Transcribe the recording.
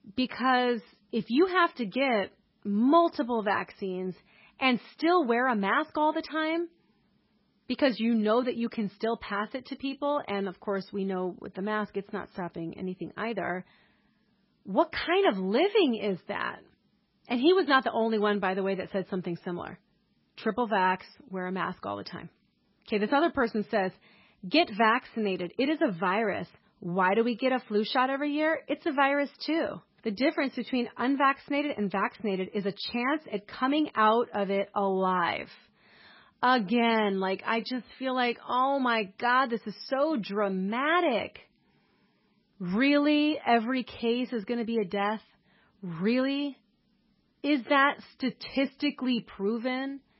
Because if you have to get multiple vaccines and still wear a mask all the time, because you know that you can still pass it to people. And of course, we know with the mask, it's not stopping anything either. What kind of living is that? And he was not the only one, by the way, that said something similar. Triple vax, wear a mask all the time. Okay, this other person says get vaccinated. It is a virus. Why do we get a flu shot every year? It's a virus, too. The difference between unvaccinated and vaccinated is a chance at coming out of it alive. Again, like I just feel like, oh my God, this is so dramatic. Really? Every case is gonna be a death? Really? Is that statistically proven?